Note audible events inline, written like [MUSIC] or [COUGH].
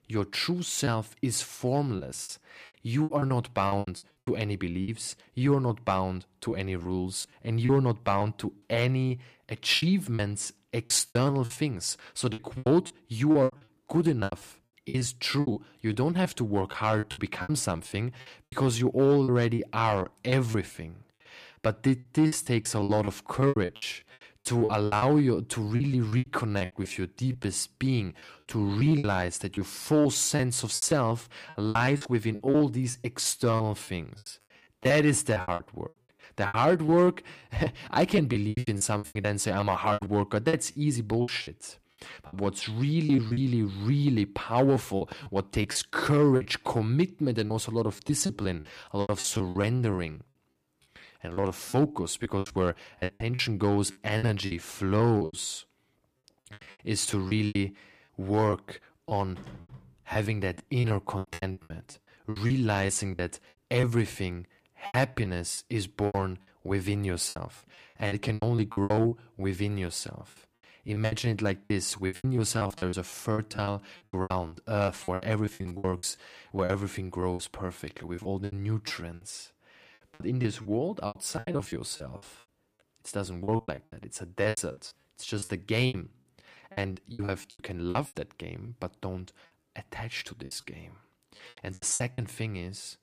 your true self is formless you are not bound to any beliefs, you are not bound to any rules, and you are not bound to any achievements, external things. So, the quote, you are good enough, is true. You don't have to work hard to become something because you already are everything. But this takes a lot of courage to allow you to really reconnect with your deepest being, to realize that your full sense of self lies within all these external things. That is the hard work. The hard work [LAUGHS] I can believe in something and then say, "I'm a hard worker. That's easy bullshit." But what's really, really, really powerful, what takes courage, commitment and also a lot of discipline, a lot of surrendering. And a lot of focus because where attention goes, energy flows, is to really work on having that inner contentment, realizing that everything, happiness, is born within yourself and it can only grow within yourself. Imagine it like this within yourself, there is a fertile ground, earth, where everything works, where everything grows perfectly with all the nutrients. But in this world outside of yourself, it doesn't work like that. It's a desert. It's just a game. And you, have, you can love that game, but don't attach to this game. And the second thing is